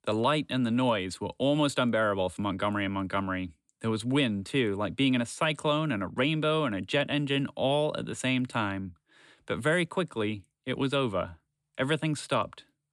The light and the noise were almost unbearable for Montgomery and Montgomery. There was wind, too, like being in a cyclone and a rainbow and a jet engine all at the same time. But very quickly, it was over. Everything stopped.